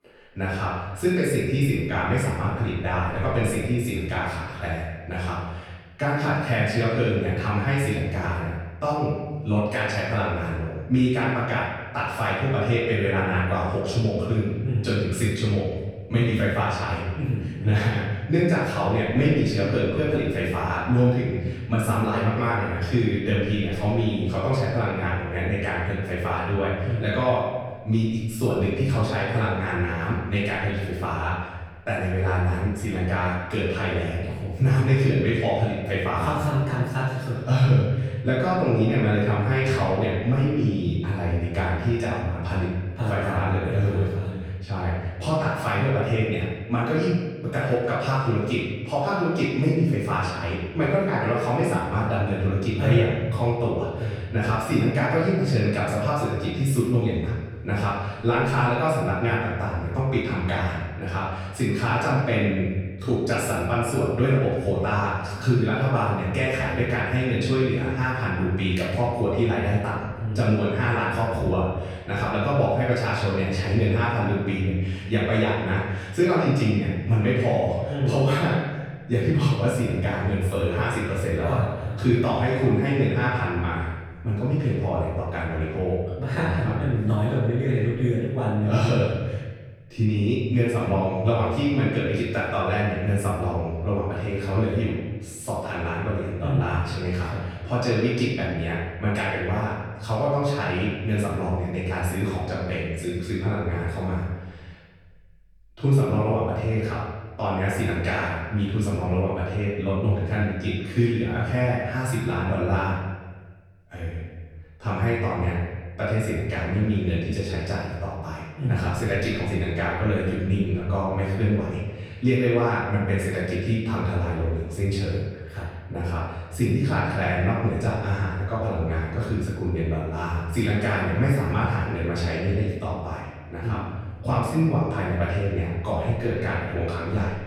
นะครับซึ่งเป็นสิ่งที่ศิลังกาไม่สามารถผลิตได้แล้วก็เป็นสิ่งที่ศิลังกาขาดแคลนนะครับการขาดแคลนเชื้อเพลิงเนี่ยทำให้ศิลังกาเนี่ยต้องลดการใช้พลังงานลงมีการประกาศตัดไฟทั่วประเทศเป็นเวลานานกว่า6ชั่วโมงครึ่งจนถึง10ชั่วโมงไม่มีไฟฟ้าใช้นะฮะเนื่องจากเขาเนี่ยไม่มีเชื้อเพลิงเพื่อผลิตไฟฟ้ารวมถึงมันซ้ำร้ายมากๆเลยนะคือเดิมทีเนี่ยเขามีเขาต้องใช้พลังงานตรงนี้ในการผลิตไฟฟ้าด้วยแล้วก็มีอีกส่วนหนึ่งที่เขาใช้พลังงานน้ําในการผลิตไฟฟ้าแต่ในเวลานั้นศรีลังกาเกิดภัยแล้งน้ําในเขื่อนไม่พอผลิตไฟฟ้าเขาซ้ำกรรมสัตว์สุดๆแล้วก็ตรงนี้เนี่ยมันเลยทําให้เขาเนี่ยไม่มีอะไรในการที่จะเอามาผลิตไฟฟ้าเลยไฟฟ้าเลยใช่พอตัดไฟทั่วประเทศเนี่ยมันก็ยิ่งกระทบกับภาคธุรกิจพอภาคธุรกิจไม่มีไฟฟ้าใช้มันก็กลายเป็นว่าเขาไม่สามารถดําเนินธุรกิจได้อย่างคล่องตัวนะครับศรีลังกาก็ยิ่งเผชิญกับสภาพเศรษฐกิจที่สุดลงอย่างหนักนะครับร้านค้าแล้วก็สํานักงานต่างๆเนี่ยต้องปิดทําการนะครับสินค้าจําเป็นถูกจัดสรรปันส่วนด้วยระบบโคตาคือรัฐบาลเนี่ยแก้ไขด้วยการให้เงินช่วยเหลือ5 0า0ดูปีกับครอบครัวที่รายได้ต่ำจำนวน5ล้านครอบครัวนะครับแล้วก็บอกให้ประชาชนเนี่ยใช้เงิน5,000ัดูปีเนี่ยอย่างประหยัดนะซึ่งเอาจริงๆเนี่ยมันไม่พอเพราะว่าอย่างที่บอกว่าสีทังการเงินเฟ้อ้อร์แล้วคือต่อให้คุณให้เงิน5,000มามันก็ไม่เพียงพออะไรต่อการบริโภคปัจจันนี้มันน้อยลงเรื่อยๆในทุกเดือนทุกวันเลยทีนี้เงินสำรองระหว่างที่มันเกิดวิกฤตจากตอนแรกเนี่ยเงินสำรองระหว่างประเทศเขาเหลืออยู่2 0 0 0ล้านกว่าเหรียญดอลลาร์ใช่ไหมครับพอเจอวิกฤตแบบนี้มันกลายเป็นว่าเขาก็ต้องใช้เงินสำรองเนี่ยในการซื้อของจําเป็นซื้อซื้อพลังงานเข้ามาทุนสำรองระหว่างประเทศครับตอนนี้สีลังกามีทุนสำรองระหว่างประเทศลดลงถึงขั้นวิกฤตคือเหลือแค่50ล้านดอลลาร์ <the-> ทำให้ตอนนี้ประเทศสีลังกาไม่มีเงินที่จะใช้จ่ายอีกต่อไปนะครับเศรษฐกิจของสิลังกาก็เลยหยุดนิ่งแล้วก็ไม่เคลื่อนไหวเรียกได้ว่ามันเป็นเศรษฐกิจที่พังทลายลงอย่างสิ้นเชิงนะครับสิ่งที่ขาดแคลนนอกเหนือจากอาหารและก็พลังงานก็คือสกุลเงินดอลลาร์สีลังกาเนี่ยไม่สามารถหาเงินมาใช้นี่ได้อีกต่อไปนะครับความสิ้นหวังภายในประเทศเนี่ยก่อให้เกิดการประท้วงครั้งใหญ